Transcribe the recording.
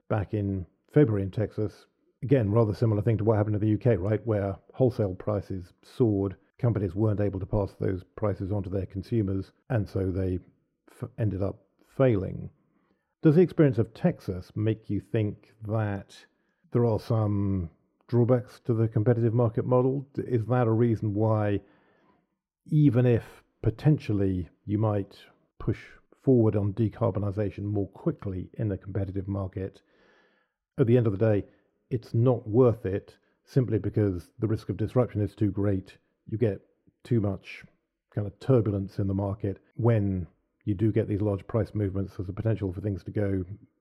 back in February in Texas again rather similar thing to what happened in the uk right where wholesale prices soared companies weren't able to pass those prices on to their consumers and so they f- ended up failing does the experience of texas make you think that there are some drawbacks to the competitive market model is that a reason why even if potentially you might push forward on decarbonization more quickly in the competitive market at the end of the day it's not worth it simply because the risk of disruption is too great. You get too much kind of turbulence in the market. When you do get these large price movements, there's a potential for things to go